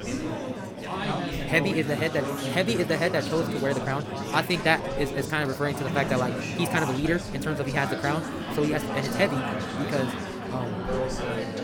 that chose to wear the crown. Heavy is the head that heavy is the head that chose to wear the crown. I think that is is kind of referring to the fact that like he's kind of a leader in terms of he has the crown. So he has to, and it's heavy because um